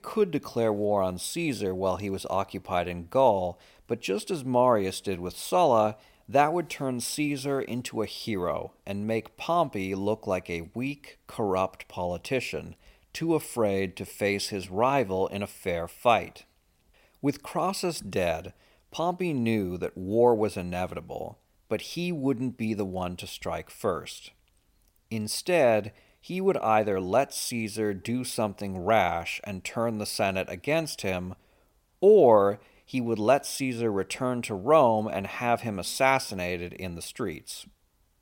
could declare war on Caesar while he was occupied in Gaul, but just as Marius did with Sulla, that would turn Caesar into a hero and make Pompey look like a weak, corrupt politician, too afraid to face his rival in a fair fight. With Crassus dead, Pompey knew that war was inevitable, but he wouldn't be the one to strike first. Instead, he would either let Caesar do something rash and turn the Senate against him, or he would let Caesar return to Rome and have him assassinated in the streets.